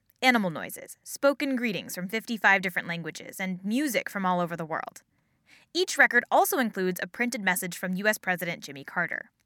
animal noises, spoken greetings from 55 different languages, and music from all over the world. Each record also includes a printed message from US President Jimmy Carter.